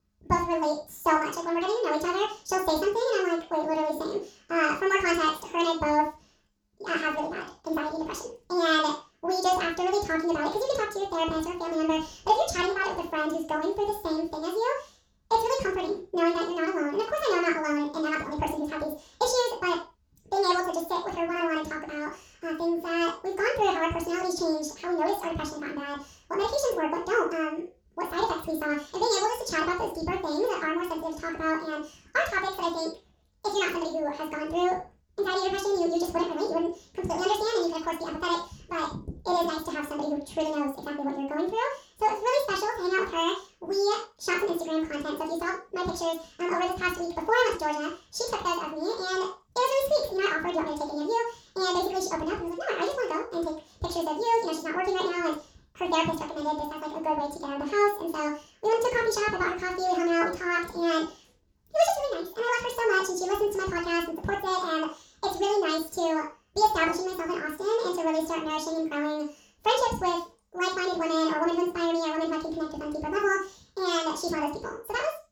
both relate so much. Like when we're getting to know each other, she'll say something and I'm like, "Wait, literally same." Uh for more context, her and I both uh, have really bad Anxiety and depression. And we just, after really talking about it, because you can talk to your therapist or a family member, but if you're chatting about it with a friend who's going through the same thing as you, it's really comforting knowing that you're not alone. And of course, I know I'm not alone and, and I'm not the only person who's had these issues, but being able to just sit with her one on one and talk about. Uh, things that we've gone through, how our personalities changed, how we noticed our depression had gotten bad, what medications work, what don't, um, what side effects we saw, and being able just to chat about those deeper things that are more sensitive to talk about and are topics that I think, if you're not somebody who has gone through anxiety or depression, you you just wouldn't relate, you wouldn't completely understand, and you can of course be empathetic, but. It is nice to have somebody who truly knows exactly what you're going through, so it was really special to hang out with her. We shot some Instagram content, so if you saw my pictures um, over this past week before I went to Georgia, she took those of me, and it was really sweet. Cause, you know, I offered, "Do you want me to take any of you?" And basically, she opened up and was like, "No, I, I just want to go and take pictures of you." You know, she's not working right now, and her therapist recommended this as like a good way to get out of the house and so we went to a coffee shop i bought her coffee we hung out we talked and it was just really nice and i love her so much and she listens to my podcast and supports it and it's really nice to be establishing myself in austin and to really start nourishing and growing friendships with like-minded woman or a woman who inspire me or a woman who I can connect with on a deeper level. And she's one of those people. So that was